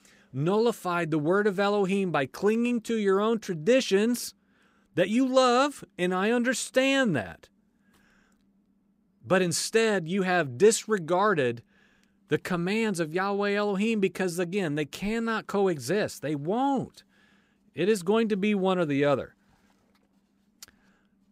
nullified the word of Elohim by clinging to your own traditions that you love? And I understand that. But instead, you have disregarded the commands of Yahweh Elohim because, again, they cannot coexist. They won't. It is going to be one or the other.